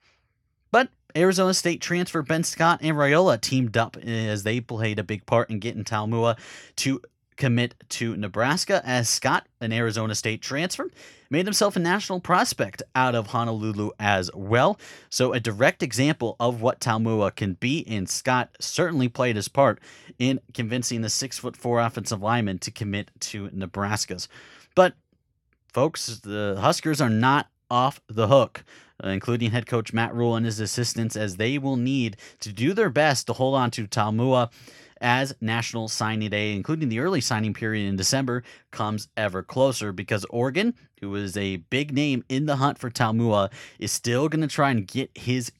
But Arizona State Transfer Ben Scott and Rayola teamed up as they played a big part in getting Taumua to commit to Nebraska as Scott, an Arizona State transfer, made himself a national prospect out of Honolulu as well. So a direct example of what Talmud can be, and Scott certainly played his part in convincing the six foot four offensive lineman to commit to Nebraska's. But folks, the Huskers are not off the hook, including head coach Matt Rule and his assistants as they will need to do their best to hold on to Talmud as National Signing Day, including the early signing period in December, comes ever closer because Oregon, who is a big name in the hunt for Talmua, is still going to try and get his